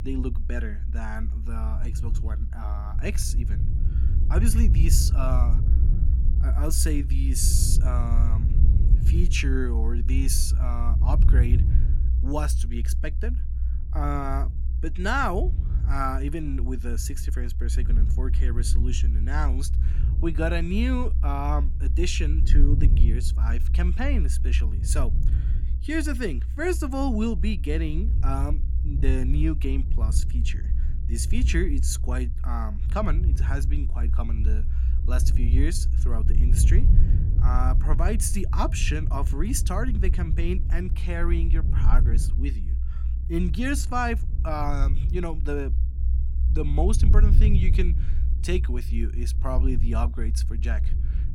they look better than the Xbox One uh X, even. Obviously, these, uh I'll say this um feature or this uh upgrade was to be expected. Uh but now uh, even with the 60 frames per second and 4k resolution announced, we got a new um, addition to the Gears 5 campaign especially. So here's the thing. first of all, we'll be getting um, the new Game plus feature. This feature is quite um, common. it has been quite common in the last few years throughout the industry, uh, provides the option of restarting the campaign and carrying your progress with you. In Gears 5, uh, you know, the the most important thing you can take with you is probably the upgrades for Jack.